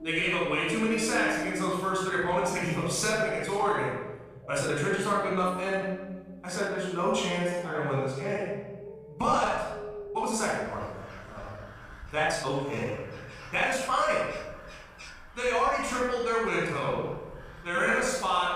They gave up way too many sacks against those first three opponents. They gave up seven against Oregon, but I said their trenches aren't good enough. And I said, there's no chance that they're going to win this game. But. What was the second part of that, Connor? That's okay. That is fine. They already tripled their win total. They're in a spot